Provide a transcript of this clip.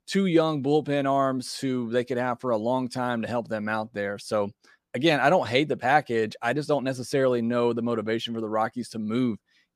two young bullpen arms who they could have for a long time to help them out there so again i don't hate the package i just don't necessarily know the motivation for the rockies to move